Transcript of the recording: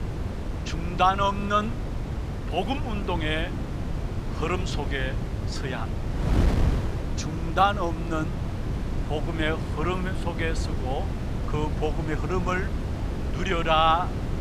중단 없는 복음 운동의 흐름 속에 서야 합니다. 중단 없는 복음의 흐름 속에 서고 그 복음의 흐름을